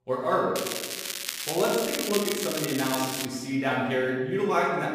Or are we well, let's take a look at some of the analysis we see down here utilizing that